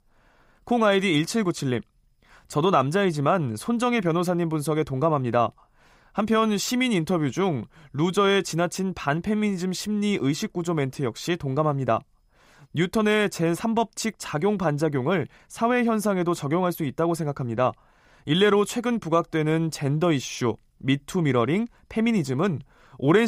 콩 아이디 1797님. 저도 남자이지만 손정의 변호사님 분석에 동감합니다. 한편 시민 인터뷰 중 루저의 지나친 반페미니즘 심리 의식 구조 멘트 역시 동감합니다. 뉴턴의 제3법칙 작용 반작용을 사회 현상에도 적용할 수 있다고 생각합니다. 일례로 최근 부각되는 젠더 이슈, 미투 미러링, 페미니즘은 오랜